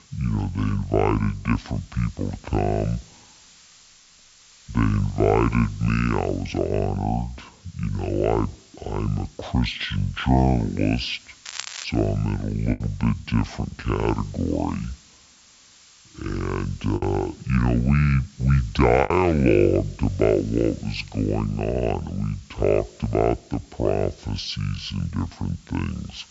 you know they invited different people to come they invited me i was honored you know I, i'm a christian journalist so i'm in a little bit different category and, uh, you know, we, we dialogued about what was going on. We talked about the prophecies and different things.